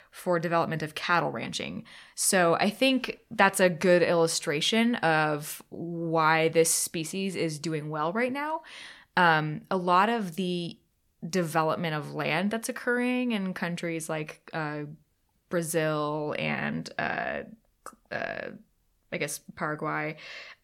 for development of cattle ranching. So I think that's a good illustration of why this species is doing well right now. Um, a lot of the Development of land that's occurring in countries like uh, Brazil and uh, uh, I guess Paraguay uh,